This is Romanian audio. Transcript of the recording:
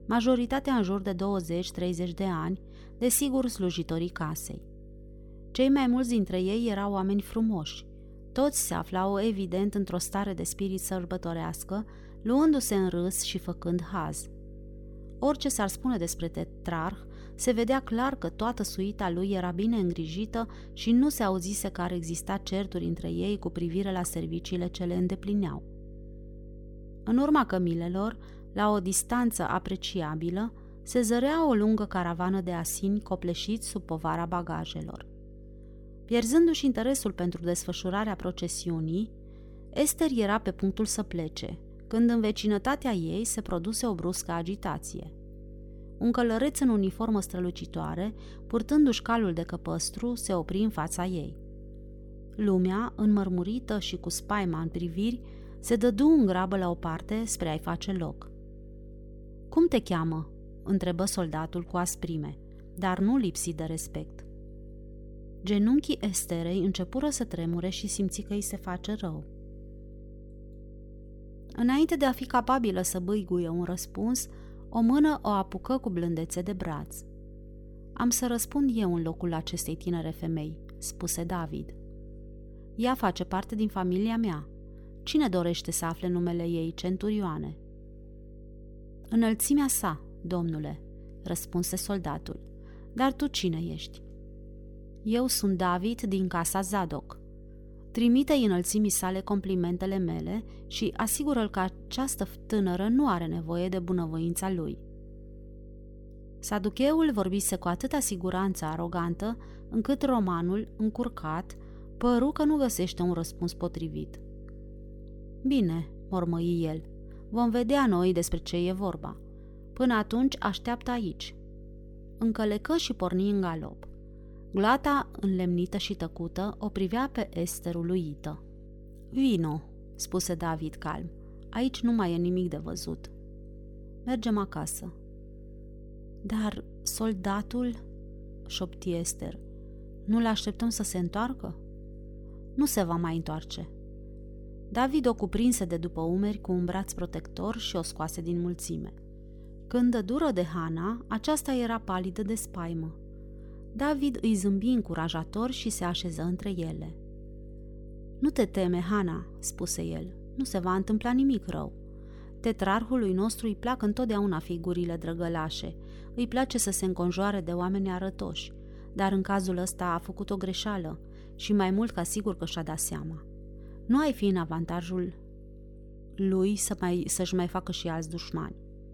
majoritatea în jur de 20-30 de ani, desigur slujitorii casei. Cei mai mulți dintre ei erau oameni frumoși. Toți se aflau evident într-o stare de spirit sărbătorească, luându-se în râs și făcând haz. Orice s-ar spune despre tetrarh, se vedea clar că toată suita lui era bine îngrijită și nu se auzise că ar exista certuri între ei cu privire la serviciile ce le îndeplineau. În urma cămilelor, la o distanță apreciabilă, se zărea o lungă caravană de asini copleșiți sub povara bagajelor. Pierzându-și interesul pentru desfășurarea procesiunii, Ester era pe punctul să plece, când în vecinătatea ei se produse o bruscă agitație. Un călăreț în uniformă strălucitoare, purtându-și calul de căpăstru, se opri în fața ei. Lumea, înmărmurită și cu spaima în priviri, se dădu în grabă la o parte spre a-i face loc. Cum te cheamă?" întrebă soldatul cu asprime, dar nu lipsi de respect. Genunchii esterei începură să tremure și simți că îi se face rău. Înainte de a fi capabilă să băiguie un răspuns, o mână o apucă cu blândețe de braț. Am să răspund eu în locul acestei tinere femei," spuse David. Ea face parte din familia mea," Cine dorește să afle numele ei, centurioane? Înălțimea sa, domnule, răspunse soldatul. Dar tu cine ești? Eu sunt David din casa Zadoc. Trimite-i înălțimii sale complimentele mele și asigură-l că această tânără nu are nevoie de bunăvoința lui. Saducheul vorbise cu atâta siguranță arogantă încât romanul, încurcat, păru că nu găsește un răspuns potrivit. Bine, mormăi el. Vom vedea noi despre ce e vorba. Până atunci așteaptă aici. Încălecă și porni în galop. Glata, înlemnită și tăcută, o privea pe ester luită. Vino, spuse David calm. Aici nu mai e nimic de văzut. Mergem acasă. Dar soldatul, șopti Ester, nu-l așteptăm să se întoarcă? Nu se va mai întoarce. David o cuprinse de după umeri cu un braț protector și o scoase din mulțime. Când dă dură de Hana, aceasta era palidă de spaimă. David îi zâmbi încurajator și se așeză între ele. Nu te teme, Hana," spuse el, nu se va întâmpla nimic rău. Tetrarhului nostru îi plac întotdeauna figurile drăgălașe, îi place să se înconjoare de oameni arătoși, dar în cazul ăsta a făcut o greșeală și mai mult ca sigur că și-a dat seama. Nu ai fi în avantajul lui să mai, să-și mai facă și alți dușmani.